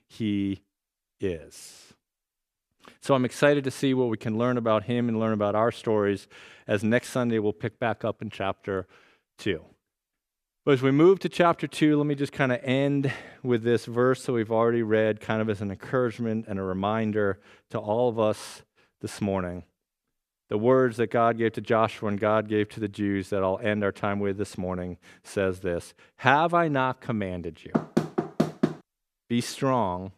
He is. So I'm excited to see what we can learn about him and learn about our stories as next Sunday we'll pick back up in chapter 2. But as we move to chapter two, let me just kind of end with this verse that we've already read, kind of as an encouragement and a reminder to all of us this morning. The words that God gave to Joshua and God gave to the Jews that I'll end our time with this morning says this: "Have I not commanded you? Be strong